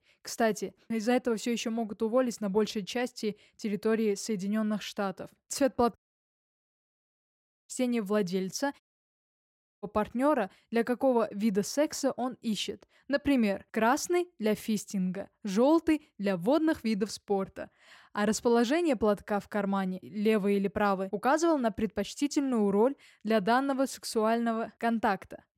Кстати, из-за этого все еще могут уволить на большей части территории Соединенных Штатов. Цвет платка предпочтения владельца какого партнера для какого вида секса он ищет. Например, красный для фистинга, желтый для водных видов спорта. А расположение платка в кармане, левый или правый, указывал на предпочтительную роль для данного сексуального контакта.